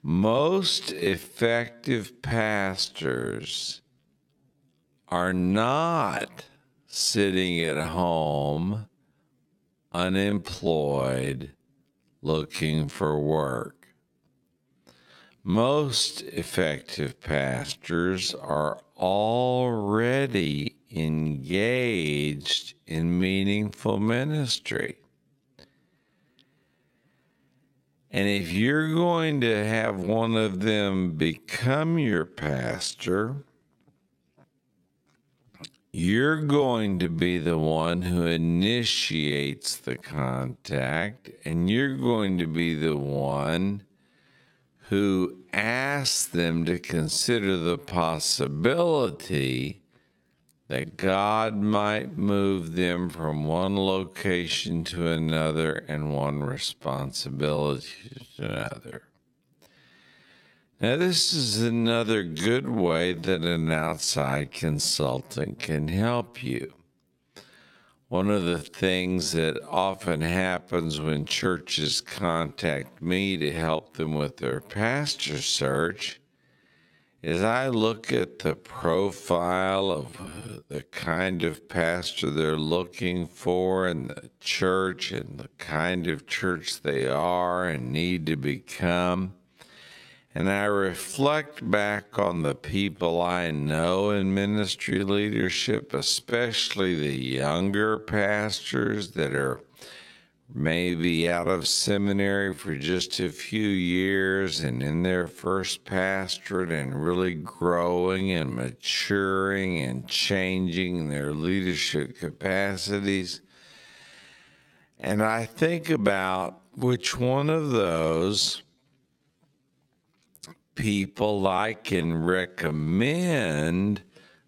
most effective pastors are not sitting at home, unemployed, looking for work. Most effective pastors are already engaged in meaningful ministry. And if you're going to have one of them become your pastor, you're going to be the one who initiates the contact and you're going to be the one who asks them to consider the possibility that God might move them from one location to another and one responsibility to another. Now, this is another good way that an outside consultant can help you. One of the things that often happens when churches contact me to help them with their pastor search is I look at the profile of the kind of pastor they're looking for in the church and the kind of church they are and need to become. And I reflect back on the people I know in ministry leadership, especially the younger pastors that are maybe out of seminary for just a few years and in their first pastorate and really growing and maturing and changing their leadership capacities. And I think about which one of those people I can recommend